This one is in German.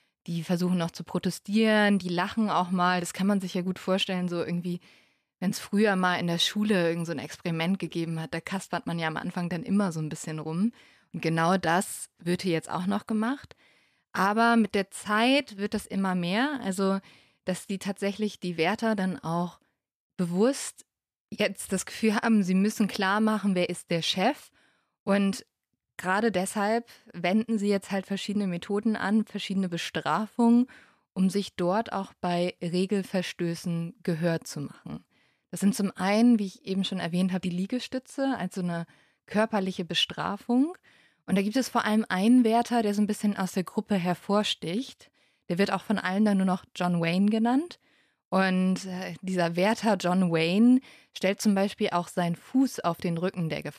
die versuchen noch zu protestieren, die lachen auch mal. Das kann man sich ja gut vorstellen, so irgendwie, wenn es früher mal in der Schule irgendein so Experiment gegeben hat, da kaspert man ja am Anfang dann immer so ein bisschen rum. Und genau das wird hier jetzt auch noch gemacht. Aber mit der Zeit wird das immer mehr. Also dass die tatsächlich die Wärter dann auch, Bewusst jetzt das Gefühl haben, sie müssen klar machen, wer ist der Chef. Und gerade deshalb wenden sie jetzt halt verschiedene Methoden an, verschiedene Bestrafungen, um sich dort auch bei Regelverstößen gehört zu machen. Das sind zum einen, wie ich eben schon erwähnt habe, die Liegestütze, also eine körperliche Bestrafung. Und da gibt es vor allem einen Wärter, der so ein bisschen aus der Gruppe hervorsticht. Der wird auch von allen dann nur noch John Wayne genannt. Und dieser Wärter John Wayne stellt zum Beispiel auch seinen Fuß auf den Rücken der